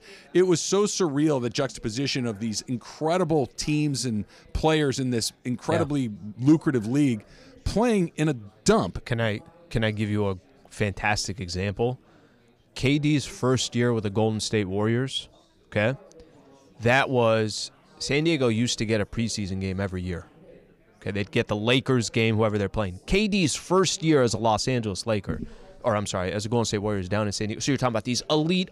it was so surreal the juxtaposition of these incredible teams and players in this incredibly yeah. lucrative league playing in a dump. Can I can I give you a fantastic example? KD's first year with the Golden State Warriors. Okay. That was San Diego used to get a preseason game every year. They'd get the Lakers game, whoever they're playing. KD's first year as a Los Angeles Laker, or I'm sorry, as a Golden State Warriors down in San Diego. So you're talking about these elite,